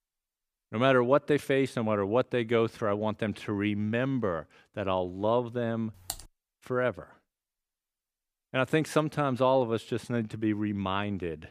No matter what they face, no matter what they go through, I want them to remember that I'll love them forever. And I think sometimes all of us just need to be reminded